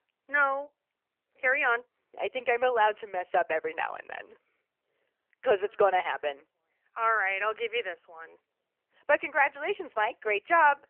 No. Carry on. I think I'm allowed to mess up every now and then. Because it's going to happen. All right, I'll give you this one. But congratulations, Mike. Great job.